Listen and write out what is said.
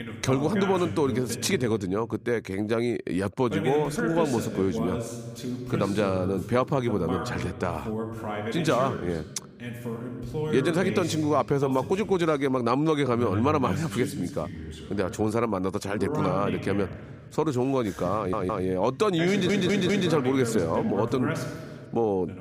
결국 한두 번은 또 이렇게 스치게 되거든요. 그때 굉장히 예뻐지고 성공한 모습 보여주면 그 남자는 배아파하기보다는 잘됐다. 진짜 예. 예전에 사귀던 친구가 앞에서 막 꼬질꼬질하게 막나무너게 가면 얼마나 마음이 아프겠습니까? 근데 아, 좋은 사람 만나서 잘 됐구나. 이렇게 하면 서로 좋은 거니까, 예. 어떤 이유인지는 잘 모르겠어요. 뭐 어떤, 뭐,